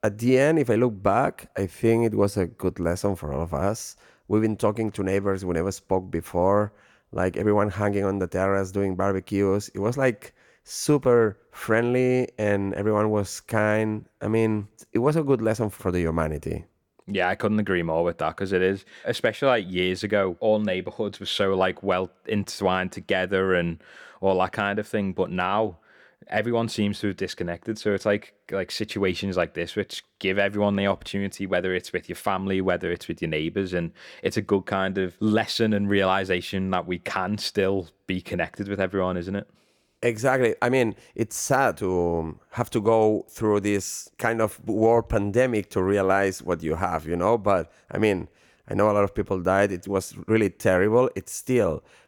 at the end if i look back i think it was a good lesson for all of us we've been talking to neighbors we never spoke before like everyone hanging on the terrace doing barbecues it was like super friendly and everyone was kind i mean it was a good lesson for the humanity yeah i couldn't agree more with that because it is especially like years ago all neighborhoods were so like well intertwined together and all that kind of thing but now everyone seems to have disconnected so it's like like situations like this which give everyone the opportunity whether it's with your family whether it's with your neighbors and it's a good kind of lesson and realization that we can still be connected with everyone isn't it Exactly. I mean, it's sad to have to go through this kind of war pandemic to realize what you have, you know? But I mean, I know a lot of people died. It was really terrible. It's still.